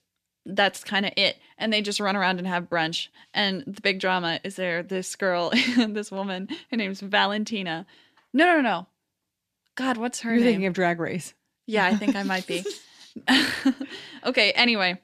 that's kind of it and they just run around and have brunch and the big drama is there this girl this woman her name's valentina no no no god what's her You're name thinking of drag race yeah i think i might be okay. Anyway,